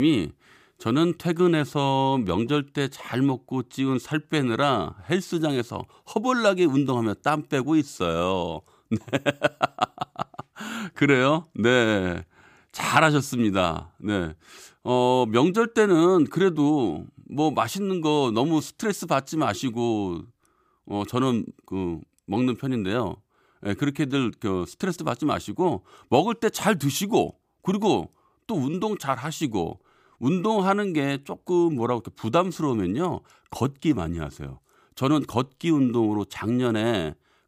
저는 퇴근해서 명절 때잘 먹고 찌운 살 빼느라 헬스장에서 허벌나게 운동하며 땀 빼고 있어요. 네. 그래요? 네. 잘하셨습니다. 네. 어, 명절 때는 그래도 뭐 맛있는 거 너무 스트레스 받지 마시고 어, 저는 그 먹는 편인데요. 네, 그렇게들 그 스트레스 받지 마시고 먹을 때잘 드시고 그리고 또 운동 잘 하시고 운동하는 게 조금 뭐라고 이렇게 부담스러우면요. 걷기 많이 하세요. 저는 걷기 운동으로 작년에